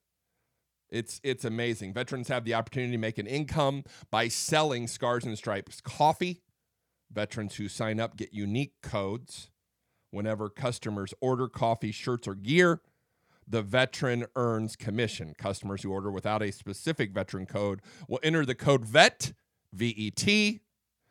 It's, it's amazing. Veterans have the opportunity to make an income by selling Scars and Stripes Coffee. Veterans who sign up get unique codes whenever customers order coffee, shirts, or gear. The veteran earns commission. Customers who order without a specific veteran code will enter the code VET, V E T,